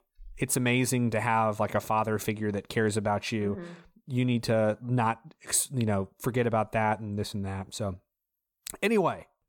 It's amazing to have like a father figure that cares about you. Mm-hmm. You need to not, you know, forget about that and this and that. So, anyway,